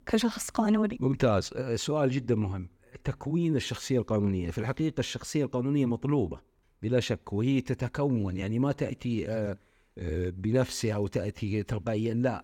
كشخص قانوني؟ ممتاز سؤال جدا مهم تكوين الشخصية القانونية في الحقيقة الشخصية القانونية مطلوبة بلا شك وهي تتكون يعني ما تأتي آآ آآ بنفسها او تأتي تلقائيا، لا